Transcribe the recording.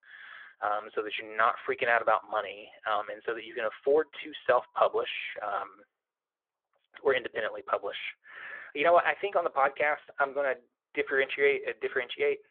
um, so that you're not freaking out about money, um, and so that you can afford to self-publish um, or independently publish. You know, what? I think on the podcast I'm going to differentiate uh, differentiate.